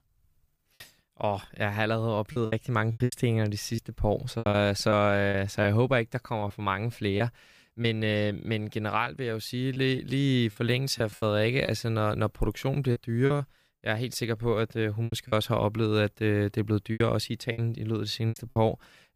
Åh, oh, jeg har allerede oplevet rigtig mange pristinger de sidste par år, så, så, øh, så jeg håber ikke, der kommer for mange flere. Men, øh, men generelt vil jeg jo sige lige i forlængelse af, Frederik, altså når, når produktionen bliver dyrere, jeg er helt sikker på, at øh, hun måske også har oplevet, at øh, det er blevet dyrere også i Italien, i de løbet af det seneste par år.